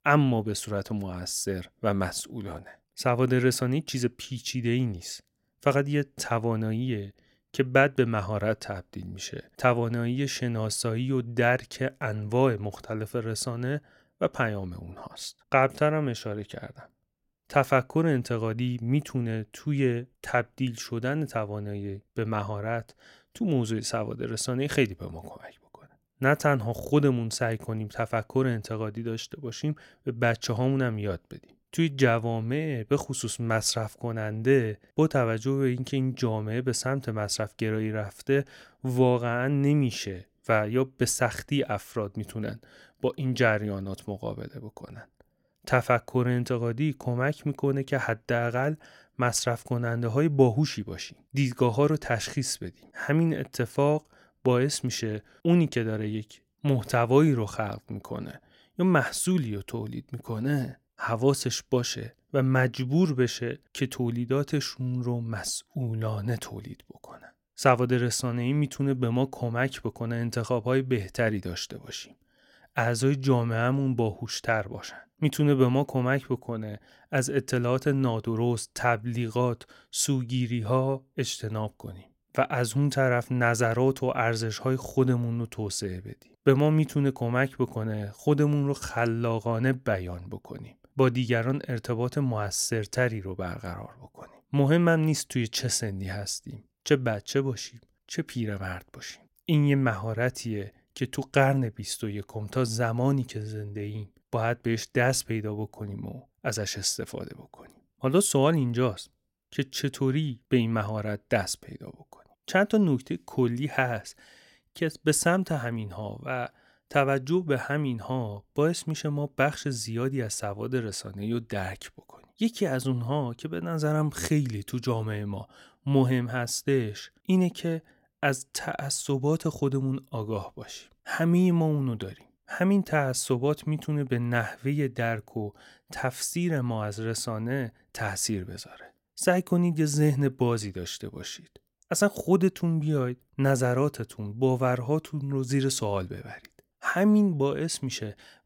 اما به صورت مؤثر و مسئولانه. سواد رسانه چیز پیچیده ای نیست. فقط یه توانایی. که بعد به مهارت تبدیل میشه توانایی شناسایی و درک انواع مختلف رسانه و پیام اون هست قبل هم اشاره کردم تفکر انتقادی میتونه توی تبدیل شدن توانایی به مهارت تو موضوع سواد رسانه خیلی به ما کمک بکنه نه تنها خودمون سعی کنیم تفکر انتقادی داشته باشیم به بچه هم یاد بدیم توی جوامع به خصوص مصرف کننده با توجه به اینکه این جامعه به سمت مصرف گرایی رفته واقعا نمیشه و یا به سختی افراد میتونن با این جریانات مقابله بکنن تفکر انتقادی کمک میکنه که حداقل مصرف کننده های باهوشی باشیم دیدگاه ها رو تشخیص بدیم همین اتفاق باعث میشه اونی که داره یک محتوایی رو خلق میکنه یا محصولی رو تولید میکنه حواسش باشه و مجبور بشه که تولیداتشون رو مسئولانه تولید بکنه. سواد رسانه ای میتونه به ما کمک بکنه انتخابهای بهتری داشته باشیم. اعضای جامعهمون باهوشتر باشن. میتونه به ما کمک بکنه از اطلاعات نادرست، تبلیغات، سوگیری ها اجتناب کنیم. و از اون طرف نظرات و ارزش های خودمون رو توسعه بدیم. به ما میتونه کمک بکنه خودمون رو خلاقانه بیان بکنیم. با دیگران ارتباط موثرتری رو برقرار بکنیم مهم نیست توی چه سندی هستیم چه بچه باشیم چه پیرمرد باشیم این یه مهارتیه که تو قرن بیست و یکم تا زمانی که زنده ایم باید بهش دست پیدا بکنیم و ازش استفاده بکنیم حالا سوال اینجاست که چطوری به این مهارت دست پیدا بکنیم چند تا نکته کلی هست که به سمت همینها و توجه به همینها باعث میشه ما بخش زیادی از سواد رسانه رو درک بکنیم یکی از اونها که به نظرم خیلی تو جامعه ما مهم هستش اینه که از تعصبات خودمون آگاه باشیم همه ما اونو داریم همین تعصبات میتونه به نحوه درک و تفسیر ما از رسانه تاثیر بذاره سعی کنید یه ذهن بازی داشته باشید اصلا خودتون بیاید نظراتتون باورهاتون رو زیر سوال ببرید همین باعث میشه